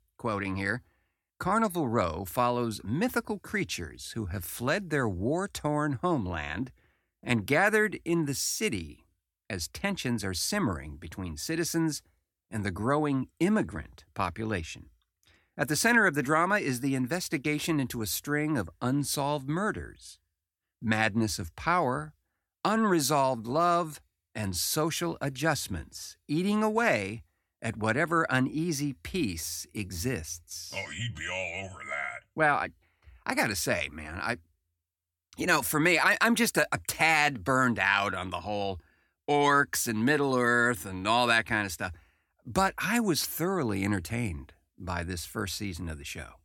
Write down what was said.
quoting here Carnival Row follows mythical creatures who have fled their war torn homeland and gathered in the city as tensions are simmering between citizens and the growing immigrant population at the center of the drama is the investigation into a string of unsolved murders madness of power unresolved love and social adjustments eating away at whatever uneasy peace exists. oh he'd be all over that well i, I gotta say man i. You know, for me, I, I'm just a, a tad burned out on the whole orcs and Middle Earth and all that kind of stuff. But I was thoroughly entertained by this first season of the show.